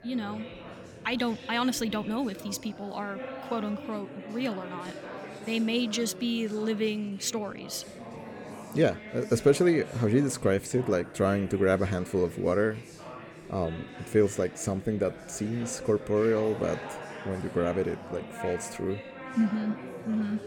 you know i don't i honestly don't know if these people are quote unquote real or not they may just be living stories yeah especially how she describes it like trying to grab a handful of water um, it feels like something that seems corporeal, but when you grab it, it like falls through. Mm-hmm.